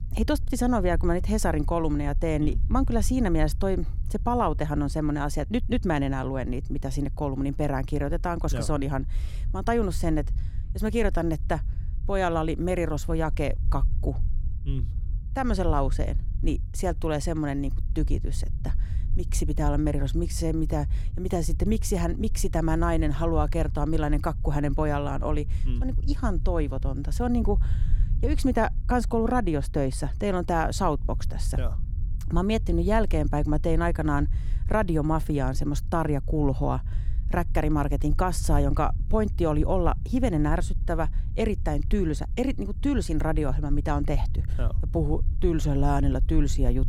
hei, tuosta piti sanoa vielä, kun mä nyt Hesarin kolumneja teen, niin mm. mä oon kyllä siinä mielessä, että toi, se palautehan on semmoinen asia, että nyt, nyt mä en enää lue niitä, mitä sinne kolumnin perään kirjoitetaan, koska Joo. se on ihan, mä oon tajunnut sen, että jos mä kirjoitan, että pojalla oli merirosvo kakku, mm. tämmöisen lauseen. Niin sieltä tulee semmoinen niinku tykitys, että miksi pitää olla meriros, miksi mitään, ja mitä sitten, miksi, hän, miksi, tämä nainen haluaa kertoa, millainen kakku hänen pojallaan oli. Mm. Se on niinku ihan toivotonta. Se on niinku, ja yksi, mitä kans kuulu radiostöissä, teillä on tämä Southbox tässä. Joo. Mä oon miettinyt jälkeenpäin, kun mä tein aikanaan radiomafiaan semmoista Tarja Kulhoa, Räkkärimarketin kassaa, jonka pointti oli olla hivenen ärsyttävä, erittäin tylsä, erittäin niin tylsin radio-ohjelma, mitä on tehty. Ja puhu tylsällä äänellä tylsiä